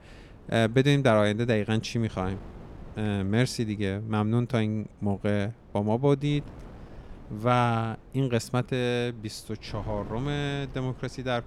بدونیم در آینده دقیقا چی میخوایم مرسی دیگه ممنون تا این موقع با ما بودید و این قسمت 24 روم دموکراسی در